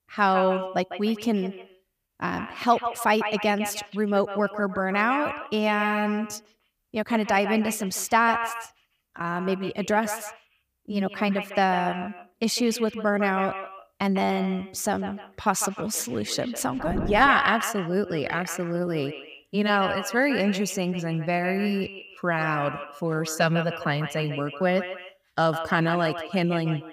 how, like, we can um, help fight against remote worker burnout and, you know, kind of dive into some stats, uh, maybe address, you know, kind of the issues with burnout. And then some possible solutions. Sound good? Yeah, absolutely. Absolutely. You know, it's very interesting because I'm very proud for some of the clients I work with of kind of like handling